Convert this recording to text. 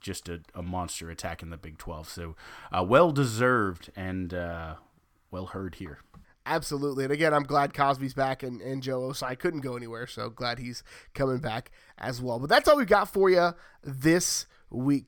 just a, a monster attack in the big 12. So uh, well-deserved and uh well-heard here. Absolutely. And again, I'm glad Cosby's back and, and Joe, so I couldn't go anywhere. So glad he's coming back as well, but that's all we've got for you this week.